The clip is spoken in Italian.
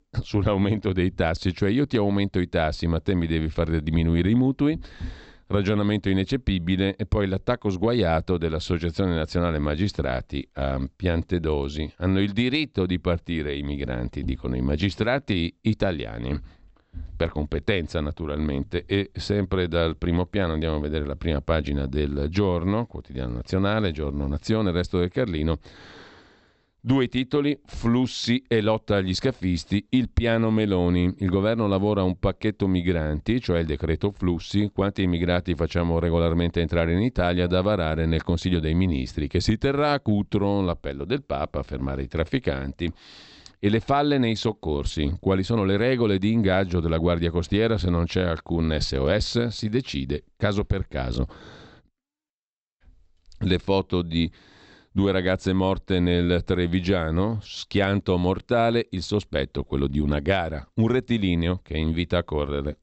sull'aumento dei tassi cioè io ti aumento i tassi ma te mi devi far diminuire i mutui ragionamento ineccepibile e poi l'attacco sguaiato dell'associazione nazionale magistrati a piante dosi hanno il diritto di partire i migranti dicono i magistrati italiani per competenza naturalmente e sempre dal primo piano andiamo a vedere la prima pagina del giorno quotidiano nazionale giorno nazione il resto del carlino due titoli flussi e lotta agli scafisti il piano meloni il governo lavora un pacchetto migranti cioè il decreto flussi quanti immigrati facciamo regolarmente entrare in italia da varare nel consiglio dei ministri che si terrà a cutro l'appello del papa a fermare i trafficanti e le falle nei soccorsi quali sono le regole di ingaggio della guardia costiera se non c'è alcun SOS si decide caso per caso le foto di due ragazze morte nel Trevigiano schianto mortale il sospetto quello di una gara un rettilineo che invita a correre